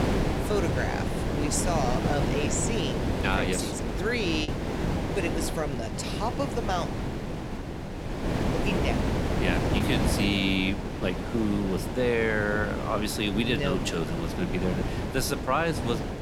photograph we saw of a scene uh, from yes. season three. But it was from the top of the mountain, looking down. Yeah, you could see like who was there. Obviously, we didn't nope. know Chosen was going to be there. The, the surprise was